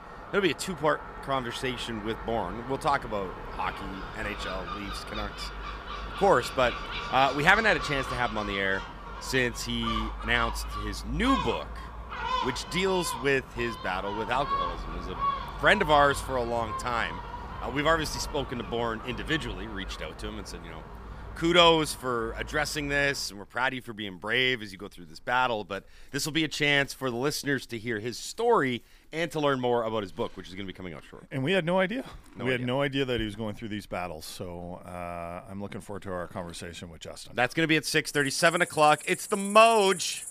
It'll be a two part conversation with Bourne. We'll talk about hockey, NHL, Leafs, Canucks, of course. But uh, we haven't had a chance to have him on the air. Since he announced his new book, which deals with his battle with alcoholism, as a friend of ours for a long time. Uh, we've obviously spoken to Bourne individually, reached out to him, and said, you know. Kudos for addressing this, and we're proud of you for being brave as you go through this battle. But this will be a chance for the listeners to hear his story and to learn more about his book, which is going to be coming out shortly. And we had no idea. No we idea. had no idea that he was going through these battles. So uh, I'm looking forward to our conversation with Justin. That's going to be at six thirty, seven o'clock. It's the Moj.